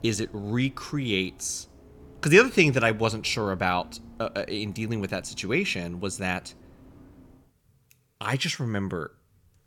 is it recreates because the other thing that i wasn't sure about uh, in dealing with that situation was that i just remember